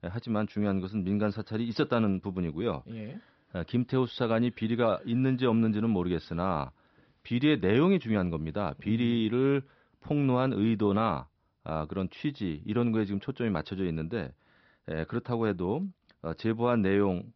하지만 중요한 것은 민간 사찰이 있었다는 부분이고요. 네. 김태우 수사관이 비리가 있는지 없는지는 모르겠으나 비리의 내용이 중요한 겁니다. 비리를 폭로한 의도나 그런 취지 이런 거에 지금 초점이 맞춰져 있는데 그렇다고 해도 제보한 내용